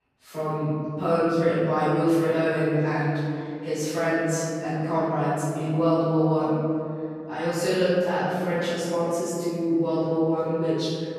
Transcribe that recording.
from. Poems written by Wilfred Owen and his friends and comrades in World War I. I also looked at French responses to World War I, which